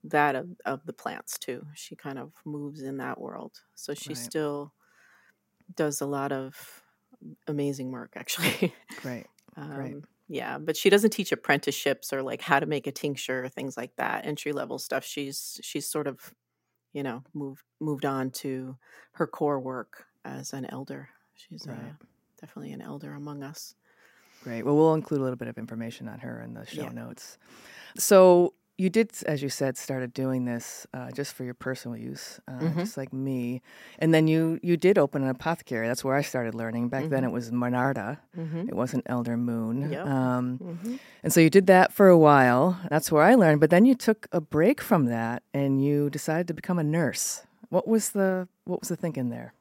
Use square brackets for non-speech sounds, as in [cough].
that of, of the plants, too. She kind of moves in that world. So she's right. still. Does a lot of amazing work, actually. [laughs] right. Um, right. Yeah, but she doesn't teach apprenticeships or like how to make a tincture or things like that. Entry level stuff. She's she's sort of, you know, moved moved on to her core work as an elder. She's right. a, definitely an elder among us. Great. Right. Well, we'll include a little bit of information on her in the show yeah. notes. So. You did, as you said, started doing this uh, just for your personal use, uh, mm-hmm. just like me. And then you, you did open an apothecary. That's where I started learning. Back mm-hmm. then, it was Monarda. Mm-hmm. It wasn't Elder Moon. Yep. Um, mm-hmm. And so you did that for a while. That's where I learned. But then you took a break from that and you decided to become a nurse. What was the what was the thinking there?